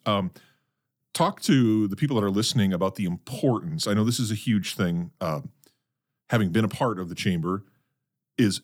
um, talk to the people that are listening about the importance i know this is a huge thing uh, having been a part of the chamber is